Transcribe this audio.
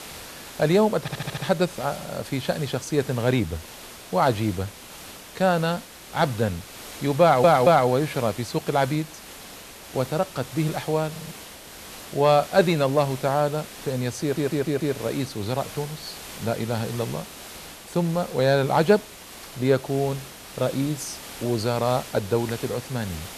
اليوم أتحدث في شأن شخصية غريبة وعجيبة كان عبدا يباع ويشرى في سوق العبيد وترقت به الأحوال وأذن الله تعالى في أن يصير رئيس وزراء تونس لا إله إلا الله. ثم ويا للعجب ليكون رئيس وزراء الدولة العثمانية،